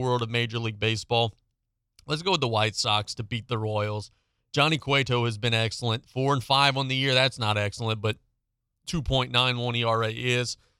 world of Major League Baseball, let's go with the White Sox to beat the Royals. Johnny Cueto has been excellent. Four and five on the year. That's not excellent, but 2.91 ERA is